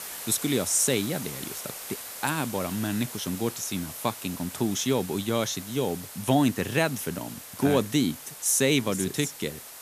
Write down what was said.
då skulle jag säga det just att det det är bara människor som går till sina fucking kontorsjobb. och gör sitt jobb. Var inte rädd för dem. Gå Nej. dit. Säg vad Precis. du tycker.